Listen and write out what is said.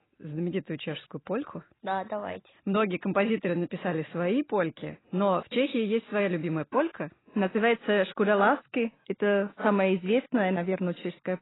знаменитую чешскую польку. Да, давайте. Многие композиторы написали свои польки, но в Чехии есть своя любимая полька. Называется Шкуда ласки. Это самая известная, наверное, чешская